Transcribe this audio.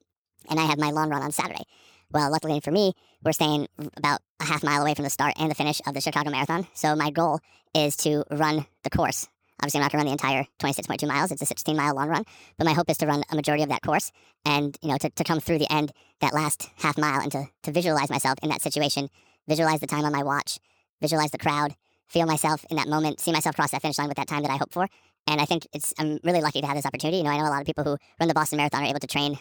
and i have my long run on saturday well luckily for me we're staying about a half mile away from the start and the finish of the chicago marathon so my goal is to run the course obviously i'm not going to run the entire 26.2 miles it's a 16 mile long run but my hope is to run a majority of that course And, you know, to to come through the end, that last half mile, and to to visualize myself in that situation, visualize the time on my watch, visualize the crowd, feel myself in that moment, see myself cross that finish line with that time that I hope for. And I think it's, I'm really lucky to have this opportunity. You know, I know a lot of people who run the Boston Marathon are able to train